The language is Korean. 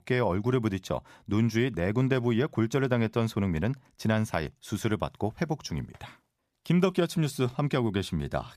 얼굴을 부딪혀 눈 주위 4군데 부위에 골절을 당했던 손흥민은 지난 4일 수술을 받고 회복 중입니다. 김덕기 아침 뉴스 함께하고 계십니다.